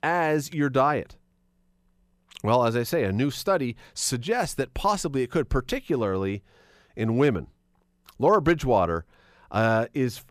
as your diet. Well, as I say, a new study suggests that possibly it could, particularly in women. Laura Bridgewater uh, is